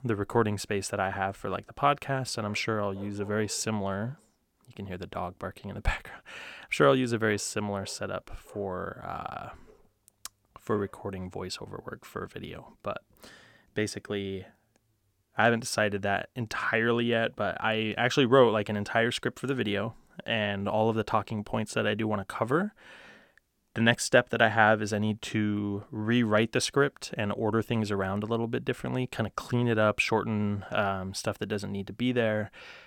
the recording space that I have for like the podcast. And I'm sure I'll use a very similar. Can hear the dog barking in the background. I'm sure I'll use a very similar setup for uh, for recording voiceover work for a video. But basically, I haven't decided that entirely yet. But I actually wrote like an entire script for the video and all of the talking points that I do want to cover. The next step that I have is I need to rewrite the script and order things around a little bit differently. Kind of clean it up, shorten um, stuff that doesn't need to be there,